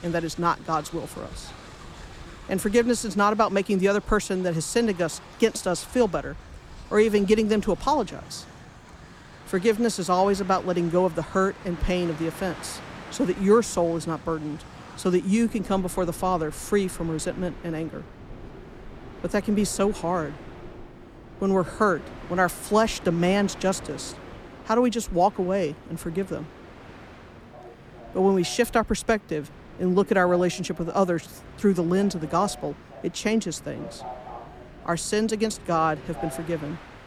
and that is not God's will for us. And forgiveness is not about making the other person that has sinned against us feel better, or even getting them to apologize. Forgiveness is always about letting go of the hurt and pain of the offense, so that your soul is not burdened, so that you can come before the Father free from resentment and anger. But that can be so hard. When we're hurt, when our flesh demands justice, how do we just walk away and forgive them? But when we shift our perspective and look at our relationship with others through the lens of the gospel, it changes things. Our sins against God have been forgiven